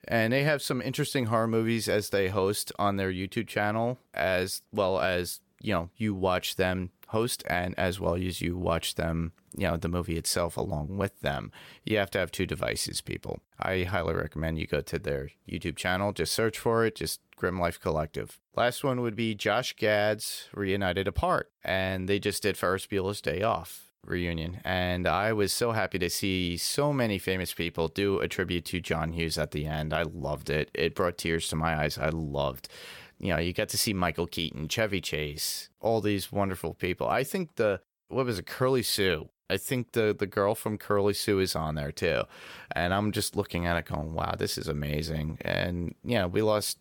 And they have some interesting horror movies as they host on their YouTube channel as well as you know you watch them host and as well as you watch them you know the movie itself along with them you have to have two devices people i highly recommend you go to their youtube channel just search for it just grim life collective last one would be josh gads reunited apart and they just did ferris bueller's day off reunion and i was so happy to see so many famous people do a tribute to john hughes at the end i loved it it brought tears to my eyes i loved yeah, you, know, you got to see Michael Keaton, Chevy Chase, all these wonderful people. I think the what was it? Curly Sue. I think the, the girl from Curly Sue is on there too. And I'm just looking at it going, wow, this is amazing. And yeah, you know, we lost